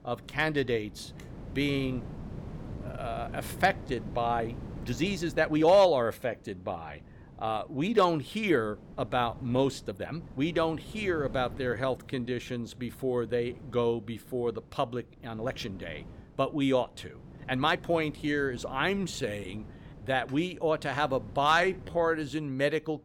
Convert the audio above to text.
of candidates being uh, affected by diseases that we all are affected by. Uh, we don't hear about most of them. We don't hear about their health conditions before they go before the public on election day, but we ought to. And my point here is I'm saying. That we ought to have a bipartisan medical